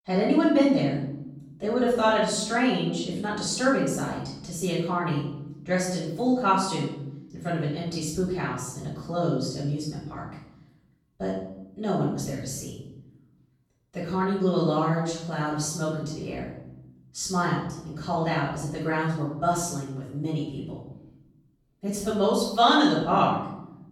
Had anyone been there, they would have thought it a strange, if not disturbing sight, to see a Carney dressed in full costume in front of an empty spook house in a closed amusement park. But no one was there to see. The Carney blew a large cloud of smoke into the air, smiled, and called out as if the grounds were bustling with many people. It's the most fun in the park